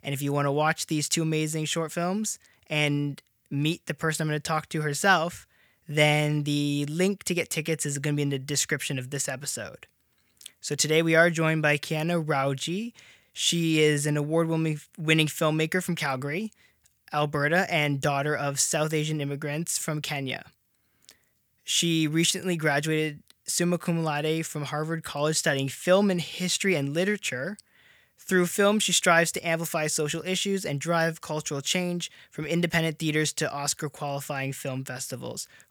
And if you want to watch these two amazing short films and meet the person I'm going to talk to herself, then the link to get tickets is going to be in the description of this episode. So, today we are joined by Kiana Rauji. She is an award winning filmmaker from Calgary, Alberta, and daughter of South Asian immigrants from Kenya. She recently graduated summa cum laude from Harvard College studying film and history and literature. Through film, she strives to amplify social issues and drive cultural change from independent theaters to Oscar qualifying film festivals.